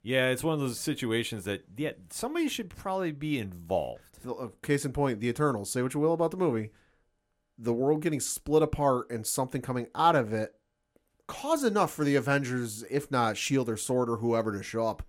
Reasons. Yeah, it's one of those situations that yeah, somebody should probably be involved. The, uh, case in point: the Eternals. Say what you will about the movie, the world getting split apart and something coming out of it. Cause enough for the Avengers, if not Shield or Sword or whoever, to show up.